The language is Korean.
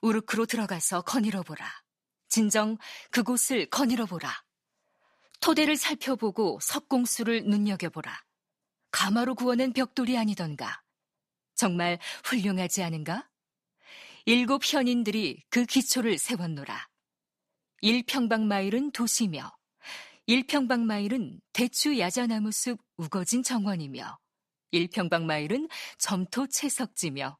우르크로 들어가서 거닐어 보라. 진정 그곳을 거닐어 보라. 토대를 살펴보고 석공수를 눈여겨보라. 가마로 구워낸 벽돌이 아니던가. 정말 훌륭하지 않은가? 일곱 현인들이 그 기초를 세웠노라. 1평방마일은 도시며 1평방마일은 대추 야자나무숲 우거진 정원이며 1평방마일은 점토 채석지며